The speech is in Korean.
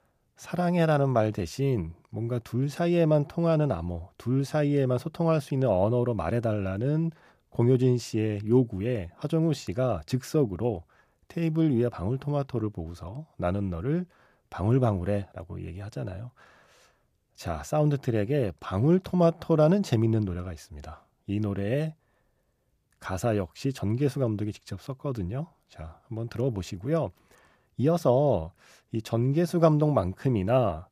사랑해라는 말 대신 뭔가 둘 사이에만 통하는 암호, 둘 사이에만 소통할 수 있는 언어로 말해달라는 공효진 씨의 요구에 하정우 씨가 즉석으로 테이블 위에 방울토마토를 보고서 나는 너를 방울방울해라고 얘기하잖아요. 자 사운드트랙에 방울토마토라는 재밌는 노래가 있습니다. 이 노래의 가사 역시 전개수 감독이 직접 썼거든요. 자 한번 들어보시고요. 이어서 이 전개수 감독만큼이나